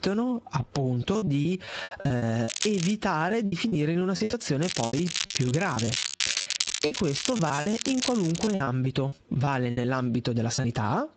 appunto di eh, evitare di finire in una situazione poi più grave e questo vale in qualunque ambito, vale nell'ambito della sanità